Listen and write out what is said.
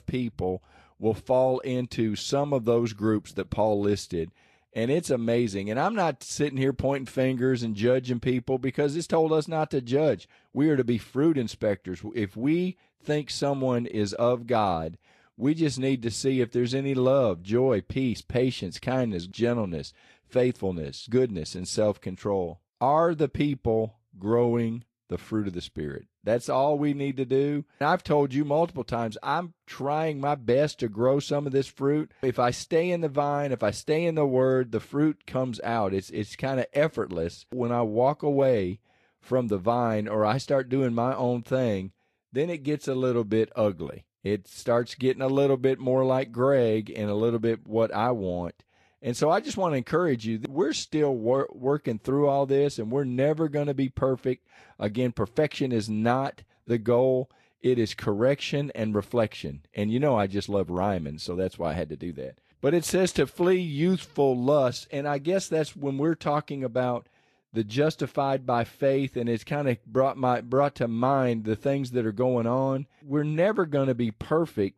people will fall into some of those groups that Paul listed. And it's amazing. And I'm not sitting here pointing fingers and judging people because it's told us not to judge. We are to be fruit inspectors. If we think someone is of God, we just need to see if there's any love, joy, peace, patience, kindness, gentleness, faithfulness, goodness, and self control. Are the people growing the fruit of the Spirit? That's all we need to do. And I've told you multiple times, I'm trying my best to grow some of this fruit. If I stay in the vine, if I stay in the word, the fruit comes out. It's, it's kind of effortless. When I walk away from the vine or I start doing my own thing, then it gets a little bit ugly. It starts getting a little bit more like Greg and a little bit what I want and so i just want to encourage you that we're still wor- working through all this and we're never going to be perfect again perfection is not the goal it is correction and reflection and you know i just love rhyming, so that's why i had to do that but it says to flee youthful lust and i guess that's when we're talking about the justified by faith and it's kind of brought my brought to mind the things that are going on we're never going to be